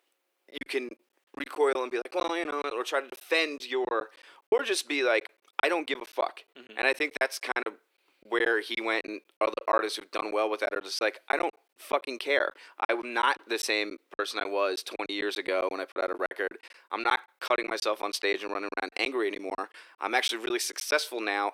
you can recoil and be like, well, you know, or try to defend your, or just be like, I don't give a fuck. Mm-hmm. And I think that's kind of where he went. And other artists who've done well with that are just like, I don't fucking care. I'm not the same person I was 20 years ago when I put out a record. I'm not cutting myself on stage and running around angry anymore. I'm actually really successful now.